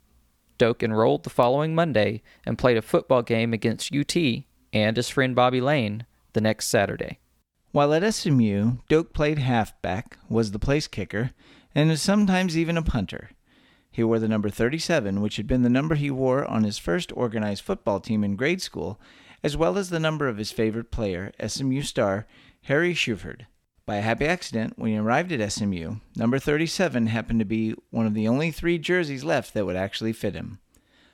Doak enrolled the following Monday and played a football game against UT and his friend Bobby Lane the next Saturday. While at SMU, Doak played halfback, was the place kicker, and is sometimes even a punter. He wore the number 37, which had been the number he wore on his first organized football team in grade school, as well as the number of his favorite player, SMU star Harry Shuford. By a happy accident, when he arrived at SMU, number 37 happened to be one of the only three jerseys left that would actually fit him.